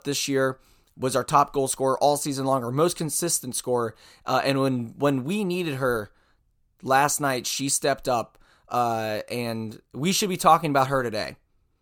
this year, was our top goal scorer all season long, our most consistent scorer. Uh, and when, when we needed her last night, she stepped up. Uh, and we should be talking about her today